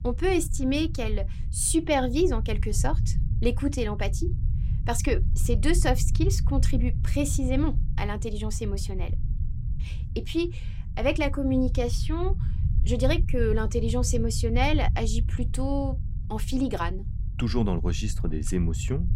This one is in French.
On peut estimer qu'elle supervise en quelque sorte l'écoute et l'empathie, parce que ces deux soft skills contribuent précisément à l'intelligence émotionnelle. Et puis, avec la communication, je dirais que l'intelligence émotionnelle agit plutôt en filigrane. Toujours dans le registre des émotions,